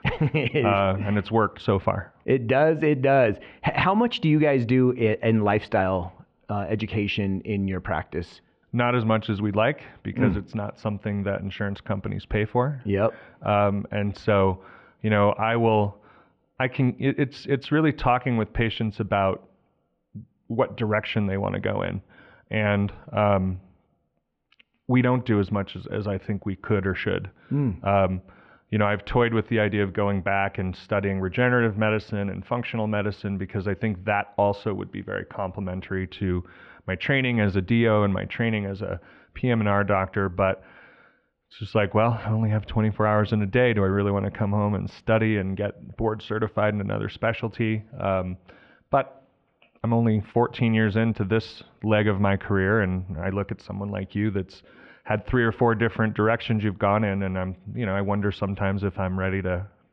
uh, and it's worked so far. It does, it does. How much do you guys do in lifestyle uh, education in your practice? Not as much as we'd like, because mm. it's not something that insurance companies pay for. Yep, um, and so you know, I will. I can. It's it's really talking with patients about what direction they want to go in, and um, we don't do as much as, as I think we could or should. Mm. Um, you know, I've toyed with the idea of going back and studying regenerative medicine and functional medicine because I think that also would be very complementary to my training as a DO and my training as a PM&R doctor, but it's just like well i only have 24 hours in a day do i really want to come home and study and get board certified in another specialty um, but i'm only 14 years into this leg of my career and i look at someone like you that's had three or four different directions you've gone in and i'm you know i wonder sometimes if i'm ready to